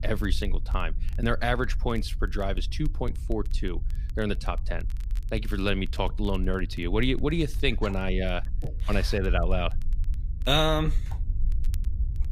every single time and their average points per drive is 2.42 they're in the top 10 thank you for letting me talk a little nerdy to you what do you what do you think when i uh when i say that out loud um